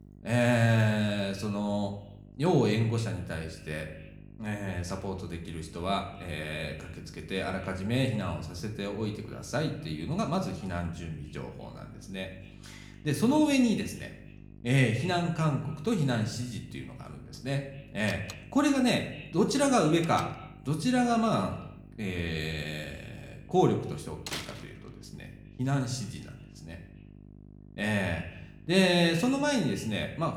、要援護者に対して。えー、サポートできる人は、えー、駆けつけてあらかじめ避難をさせておいてくださいっていうのがまず避難準備情報なんですね。でその上にですね、えー、避難勧告と避難指示っていうのがあるんですね。えー、これがねどちらが上かどちらがまあ、えー、効力として大きいかというとですね避難指示なんですね。えー、でその前にですね、ま